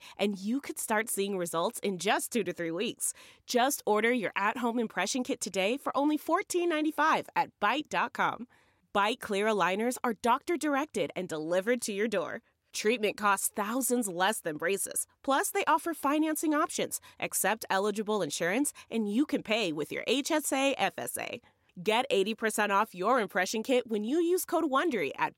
and you could start seeing results in just two to three weeks just order your at-home impression kit today for only $14.95 at bite.com bite clear aligners are doctor-directed and delivered to your door treatment costs thousands less than braces plus they offer financing options accept eligible insurance and you can pay with your hsa fsa Get 80% off your impression kit when you use code WONDERY at